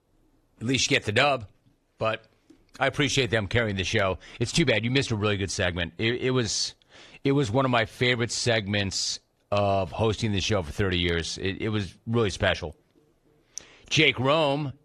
At least you get the dub. But I appreciate them carrying the show. It's too bad you missed a really good segment. It, it, was, it was one of my favorite segments of hosting the show for 30 years, it, it was really special. Jake Rome